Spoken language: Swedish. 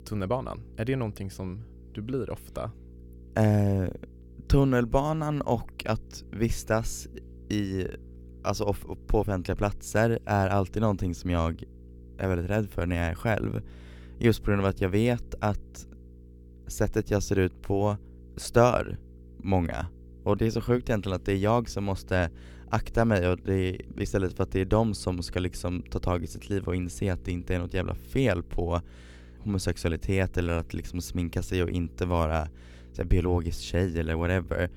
tunnelbanan, är det någonting som du blir ofta? Eh, tunnelbanan och att vistas i alltså på offentliga platser är alltid någonting som jag är väldigt rädd för när jag är själv. Just på grund av att jag vet att sättet jag ser ut på stör många. Och det är så sjukt egentligen att det är jag som måste akta mig och det är, istället för att det är de som ska liksom ta tag i sitt liv och inse att det inte är något jävla fel på homosexualitet eller att liksom sminka sig och inte vara så här, biologisk tjej eller whatever.